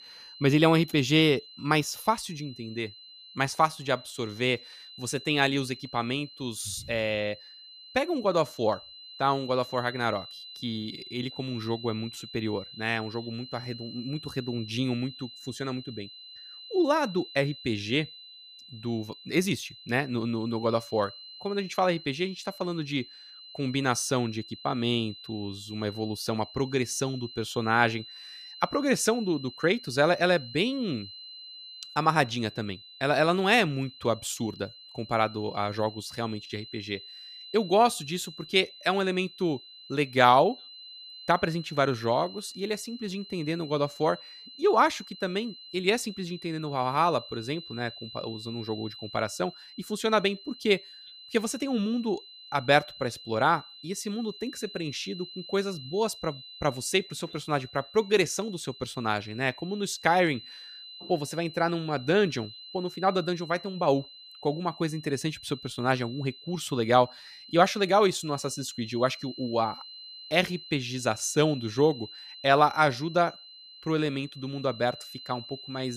Mas ele é um RPG mais fácil de entender, mais fácil de absorver. Você tem ali os equipamentos. É... Pega um God of War. Tá um God of War Ragnarok, que ele, como um jogo, é muito superior, né? É um jogo muito, arredond... muito redondinho, muito funciona muito bem. O lado RPG do. Existe, né? No, no, no God of War. Quando a gente fala RPG, a gente tá falando de combinação de equipamentos, uma evolução, uma progressão do personagem. A progressão do, do Kratos ela, ela é bem amarradinha também. Ela, ela não é muito absurda comparado a jogos realmente de RPG. Eu gosto disso porque é um elemento legal, tá presente em vários jogos e ele é simples de entender no God of War. E eu acho que também ele é simples de entender no Valhalla, por exemplo, né, usando um jogo de comparação. E funciona bem Por porque porque você tem um mundo aberto para explorar e esse mundo tem que ser preenchido com coisas boas para você, para o seu personagem, para progressão do seu personagem, né? Como no Skyrim, pô, você vai entrar numa dungeon, pô, no final da dungeon vai ter um baú. Alguma coisa interessante pro seu personagem Algum recurso legal E eu acho legal isso no Assassin's Creed Eu acho que o, a RPGização do jogo Ela ajuda pro elemento do mundo aberto Ficar um pouco mais